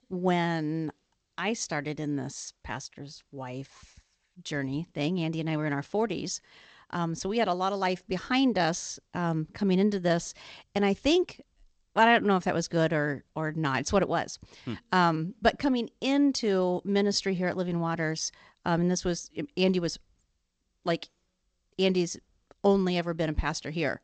when I started in this pastor's wife journey thing. Andy and I were in our 40s, um, so we had a lot of life behind us um, coming into this. And I think, well, I don't know if that was good or or not. It's what it was. Hmm. Um, but coming into ministry here at Living Waters, um, and this was Andy was like Andy's only ever been a pastor here at